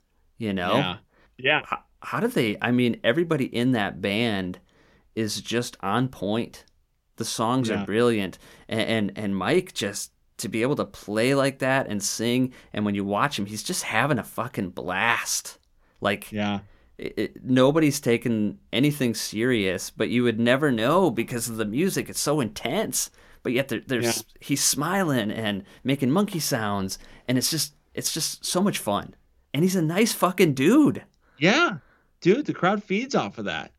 You know? Yeah. yeah. How, how do they, I mean, everybody in that band is just on point. The songs yeah. are brilliant. And, and, and Mike, just to be able to play like that and sing. And when you watch him, he's just having a fucking blast. Like, yeah. It, it, nobody's taken anything serious, but you would never know because of the music. It's so intense, but yet there, there's, yeah. he's smiling and making monkey sounds and it's just, it's just so much fun. And he's a nice fucking dude. Yeah, dude, the crowd feeds off of that.